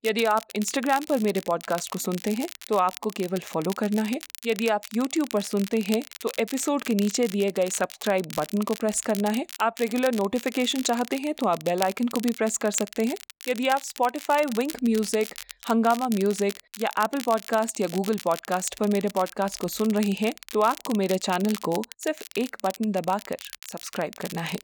यदि आप इंस्टाग्राम पर मेरे पॉडकास्ट को सुनते हैं तो आपको केवल फॉलो करना है यदि आप YouTube पर सुनते हैं तो एपिसोड के नीचे दिए गए सब्सक्राइब बटन को प्रेस करना है आप रेगुलर नोटिफिकेशन चाहते हैं तो आप बेल आइकन को भी प्रेस कर सकते हैं यदि आप Spotify, Wink Music, हंगामा म्यूजिक या Apple Podcast या Google Podcast पर मेरे पॉडकास्ट को सुन रहे हैं तो आपको मेरे चैनल को सिर्फ एक बटन दबाकर सब्सक्राइब करना है